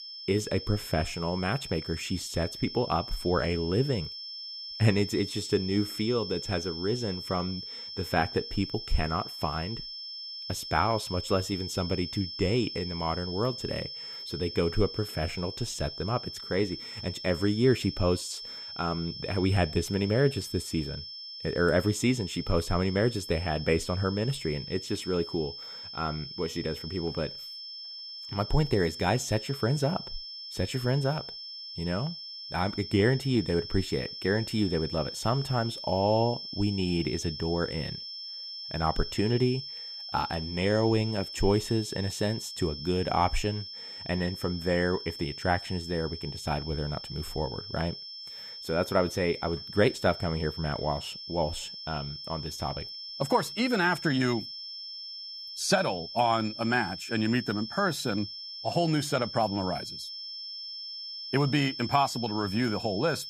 is a professional matchmaker she sets people up for a living and it's it's just a new field that has arisen from the fact that people cannot find a spouse, much less even somebody to date in the modern world today. So they go to a professional to set them up. It's crazy. And every year she posts, um, we had this many marriages this season it, or every season she posts how many marriages they had based on her ministry. And it's just really cool. Um, what she does for people. But my point there is guys, set your friends up, set your friends up, you know, I guarantee you they would appreciate it, guarantee you they would love it. Sometimes all we need is a door in an opportunity. Uh, a narrowing of choices, in a sense, to a good option, and then from there, if the attraction is there, we can decide whether or not to move forward. Right. So that's what I would say. I would great stuff coming here from Matt Walsh. Walsh um, on this topic. Of course, even after you settle on a match and you meet them in person, a whole new set of problem arises. It would be impossible to review the whole list,